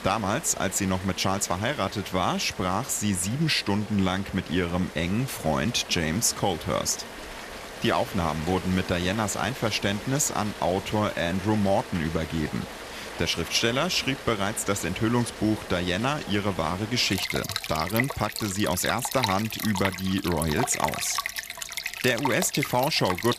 Damals, als sie noch mit Charles verheiratet war, sprach sie sieben Stunden lang mit ihrem engen Freund James Coldhurst. Die Aufnahmen wurden mit Diana's Einverständnis an Autor Andrew Morton übergeben. Der Schriftsteller schrieb bereits das Enthüllungsbuch Diana ihre wahre Geschichte. Darin packte sie aus erster Hand über die Royals aus. Der US-TV-Show Good